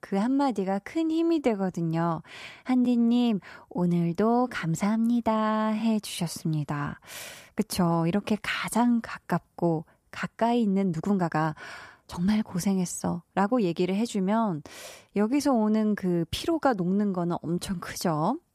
그 한마디가 큰 힘이 되거든요. 한디 님, 오늘도 감사합니다 해 주셨습니다. 그렇죠. 이렇게 가장 가깝고 가까이 있는 누군가가 정말 고생했어라고 얘기를 해주면 여기서 오는 그 피로가 녹는 거는 엄청 크죠. 음.